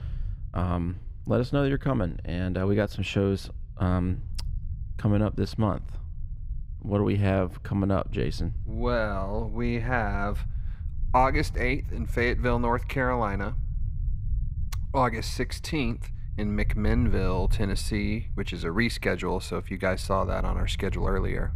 Um, let us know that you're coming. And uh, we got some shows um, coming up this month what do we have coming up jason well we have august 8th in fayetteville north carolina august 16th in mcminnville tennessee which is a reschedule so if you guys saw that on our schedule earlier